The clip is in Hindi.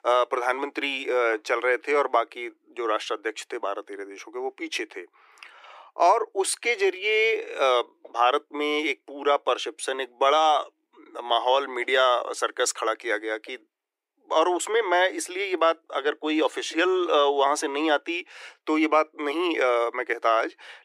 प्रधानमंत्री चल रहे थे और बाकी जो राष्ट्राध्यक्ष थे बारह तेरह देशों के वो पीछे थे और उसके जरिए भारत में एक पूरा परसेप्शन एक बड़ा माहौल मीडिया सर्कस खड़ा किया गया कि और उसमें मैं इसलिए ये बात अगर कोई ऑफिशियल वहाँ से नहीं आती तो ये बात नहीं मैं कहता आज